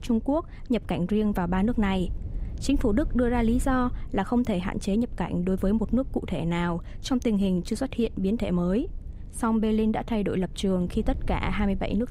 Trung Quốc nhập cảnh riêng vào ba nước này. Chính phủ Đức đưa ra lý do là không thể hạn chế nhập cảnh đối với một nước cụ thể nào trong tình hình chưa xuất hiện biến thể mới. Song Berlin đã thay đổi lập trường khi tất cả 27